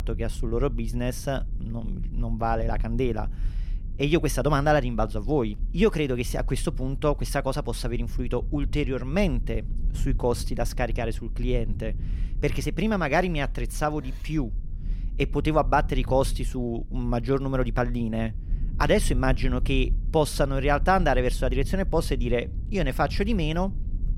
che ha sul loro business non, non vale la candela. E io questa domanda la rimbalzo a voi. Io credo che a questo punto questa cosa possa aver influito ulteriormente sui costi da scaricare sul cliente. Perché se prima magari mi attrezzavo di più e potevo abbattere i costi su un maggior numero di palline, adesso immagino che possano in realtà andare verso la direzione opposta e dire io ne faccio di meno